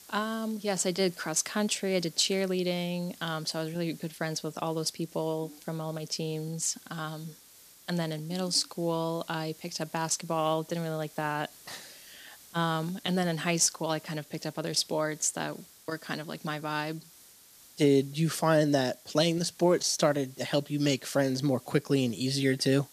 um yes i did cross country i did cheerleading um so i was really good friends with all those people from all my teams um and then in middle school i picked up basketball didn't really like that um and then in high school i kind of picked up other sports that were kind of like my vibe did you find that playing the sports started to help you make friends more quickly and easier too